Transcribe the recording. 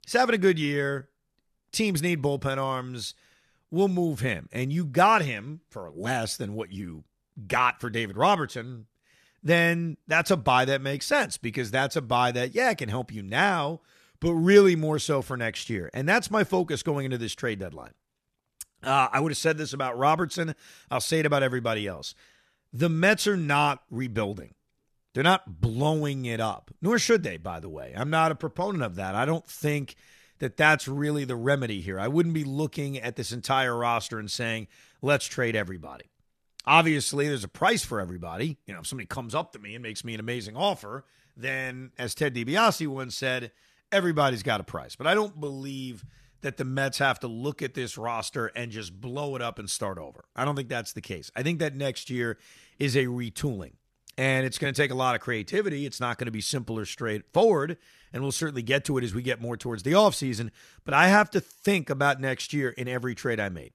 having a good year. Teams need bullpen arms. We'll move him. And you got him for less than what you got for David Robertson, then that's a buy that makes sense because that's a buy that, yeah, can help you now, but really more so for next year. And that's my focus going into this trade deadline. Uh, I would have said this about Robertson. I'll say it about everybody else. The Mets are not rebuilding, they're not blowing it up, nor should they, by the way. I'm not a proponent of that. I don't think that that's really the remedy here i wouldn't be looking at this entire roster and saying let's trade everybody obviously there's a price for everybody you know if somebody comes up to me and makes me an amazing offer then as ted dibiase once said everybody's got a price but i don't believe that the mets have to look at this roster and just blow it up and start over i don't think that's the case i think that next year is a retooling and it's going to take a lot of creativity it's not going to be simple or straightforward and we'll certainly get to it as we get more towards the offseason but i have to think about next year in every trade i made